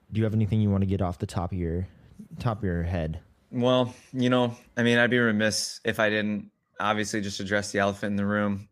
Do you have anything you want to get off the top of your top of your head? Well, you know, I mean I'd be remiss if I didn't obviously just address the elephant in the room.